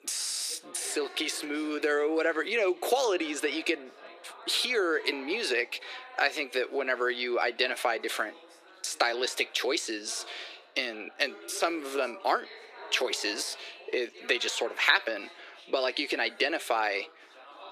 silky smooth or whatever you know qualities that you could hear in music i think that whenever you identify different stylistic choices and, and some of them aren't choices it, they just sort of happen but like you can identify